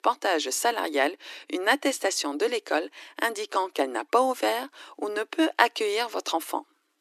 pentage salarial une attestation de l'école indiquant qu'elle n'a pas ouvert ou ne peut accueillir votre enfant.